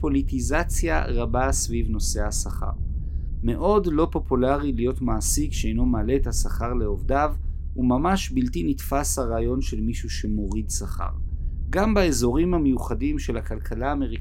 רבה סביב נושא השכר. מאוד לא פופולרי להיות מעסיק שאינו מעלה את השכר לעובדיו, וממש בלתי נתפס הרעיון של מישהו שמוריד שכר. גם באזורים המיוחדים של הכלכלה